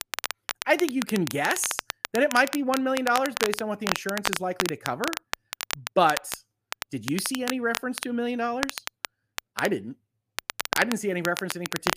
I think you can guess that it might be one million dollars based on what the insurance is likely to cover, but did you see any reference to a million dollars? I didn't. I didn't see any reference to any